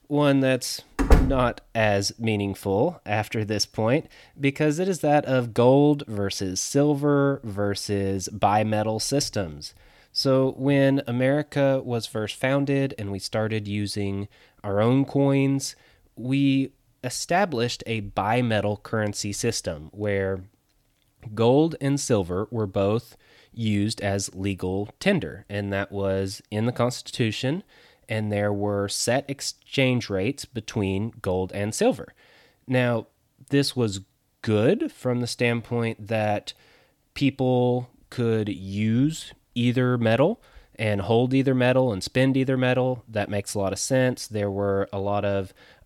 one that's. Not as meaningful after this point because it is that of gold versus silver versus bimetal systems. So, when America was first founded and we started using our own coins, we established a bimetal currency system where gold and silver were both used as legal tender, and that was in the Constitution. And there were set exchange rates between gold and silver. Now, this was good from the standpoint that people could use either metal and hold either metal and spend either metal. That makes a lot of sense. There were a lot of